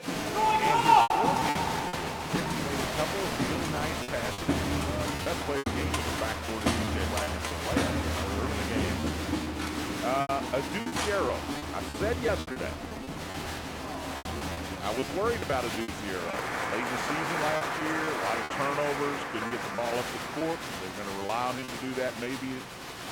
beautiful, and his floor game was good. Yeah, he made a couple of really nice passes. Uh, the best play of the game was a backdoor to DJ Wagner for a layup. Yeah, early, early in, in the game. The game. Yeah, uh, a Sierra. I said yesterday I was worried about a do Late in the season last year, a lot of turnovers, couldn't get the ball up the court. They were going to rely on him to do that maybe